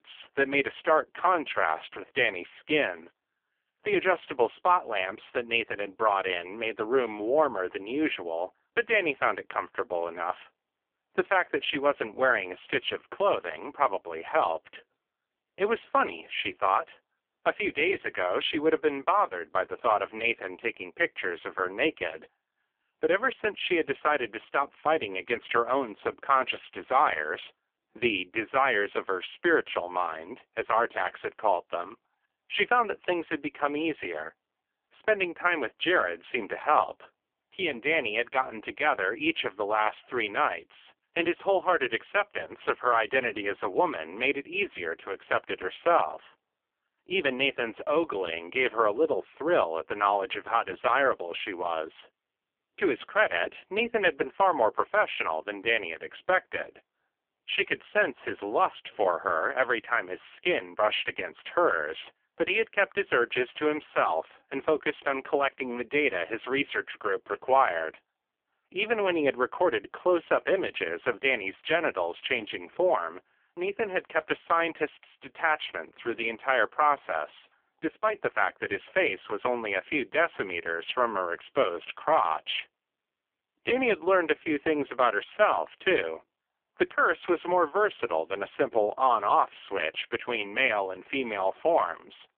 that made a stark contrast with Danny's skin. The adjustable spot lamps that Nathan had brought in made the room warmer than usual, but Danny found it comfortable enough. The fact that she wasn't wearing a stitch of clothing probably helped. It was funny, she thought. A few days ago, she would have been bothered by the thought of Nathan taking pictures of her naked. But ever since she had decided to stop fighting against her own subconscious desires, the desires of her spiritual mind, as Artax had called them, she found that things had become easier. Spending time with Jared seemed to help. He and Danny had gotten together each of the last three nights. And his wholehearted acceptance of her identity as a woman made it easier to accept it herself. Even Nathan's ogling gave her a little thrill at the knowledge of how desirable she was. To his credit, Nathan had been far more professional than Danny had expected. She could sense his lust for her every time his skin brushed against hers, but he had kept his urges to himself and focused on collecting the data his research group required. Even when he had recorded close up images of Danny's genitals changing form, Nathan had kept a scientist's detachment through the entire process, despite the fact that his face was only a few decimeters from her exposed crotch. Danny had learned a few things about herself, too. The curse was more versatile than a simple on off switch between male and female forms.